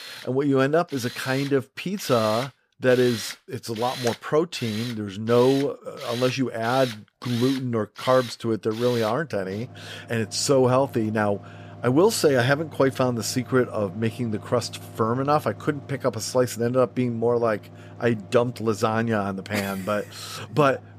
And what you end up is a kind of pizza that is, it's a lot more protein. There's no, unless you add gluten or carbs to it, there really aren't any. And it's so healthy. Now, I will say I haven't quite found the secret of making the crust firm enough. I couldn't pick up a slice; it ended up being more like I dumped lasagna on the pan. But, but,